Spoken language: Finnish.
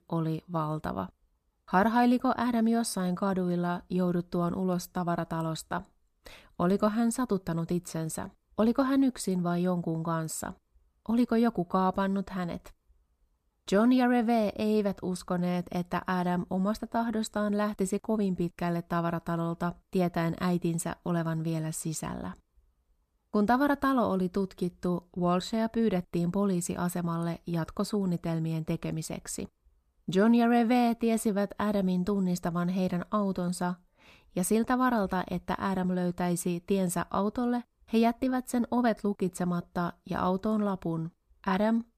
oli valtava. Harhailiko Adam jossain kaduilla jouduttuaan ulos tavaratalosta? Oliko hän satuttanut itsensä? Oliko hän yksin vai jonkun kanssa? Oliko joku kaapannut hänet? John ja Reve eivät uskoneet, että Adam omasta tahdostaan lähtisi kovin pitkälle tavaratalolta, tietäen äitinsä olevan vielä sisällä. Kun tavaratalo oli tutkittu, Walshea pyydettiin poliisiasemalle jatkosuunnitelmien tekemiseksi. John ja Reve tiesivät Adamin tunnistavan heidän autonsa ja siltä varalta, että Adam löytäisi tiensä autolle, he jättivät sen ovet lukitsematta ja autoon lapun. Adam,